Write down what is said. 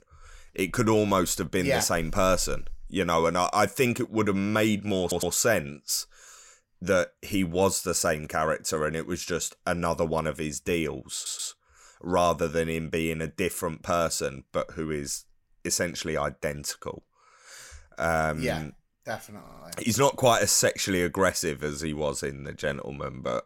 It could almost have been yeah. the same person, you know, and I, I think it would have made more sense that he was the same character and it was just another one of his deals rather than him being a different person, but who is essentially identical um, yeah definitely he's not quite as sexually aggressive as he was in the gentleman but